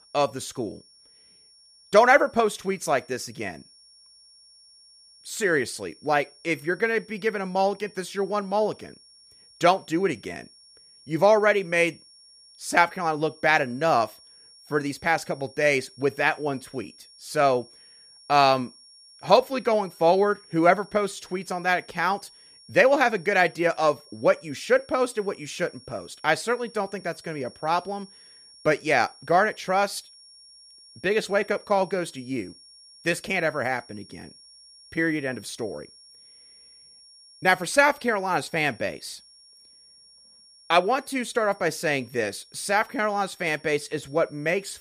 of the school. Don't ever post tweets like this again seriously like if you're going to be given a mulligan this is your one mulligan don't do it again you've already made south carolina look bad enough for these past couple of days with that one tweet so um, hopefully going forward whoever posts tweets on that account they will have a good idea of what you should post and what you shouldn't post i certainly don't think that's going to be a problem but yeah garnet trust biggest wake-up call goes to you this can't ever happen again Period. End of story. Now, for South Carolina's fan base, I want to start off by saying this South Carolina's fan base is what makes